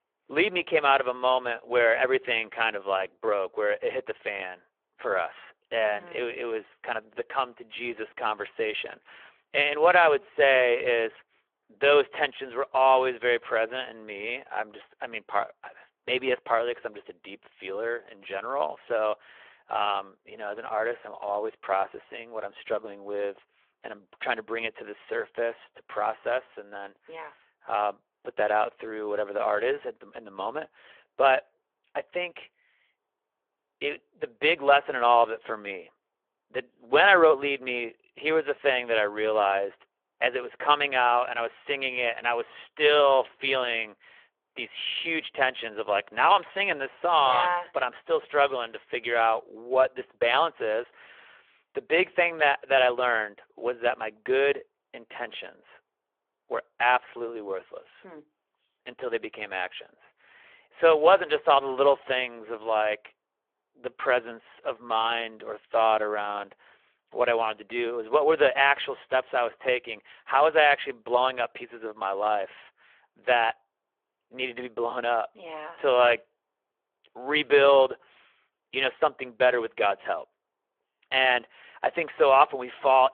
Lead me came out of a moment where everything kind of like broke, where it hit the fan for us, and mm-hmm. it, it was kind of the come to Jesus conversation. And what I would say is, those tensions were always very present in me. I'm just, I mean, part maybe as partly because I'm just a deep feeler in general, so. Um, you know, as an artist, I'm always processing what I'm struggling with, and I'm trying to bring it to the surface to process and then yeah. uh, put that out through whatever the art is at the in the moment. But I think it the big lesson in all of it for me that when I wrote Lead Me, here was the thing that I realized as it was coming out and I was singing it, and I was still feeling these huge tensions of like now I'm singing this song yeah. but I'm still struggling to figure out what this balance is the big thing that that I learned was that my good intentions were absolutely worthless hmm. until they became actions so it wasn't just all the little things of like the presence of mind or thought around what I wanted to do it was what were the actual steps I was taking how was I actually blowing up pieces of my life that needed to be blown up yeah. to like rebuild you know something better with God's help. And I think so often we fall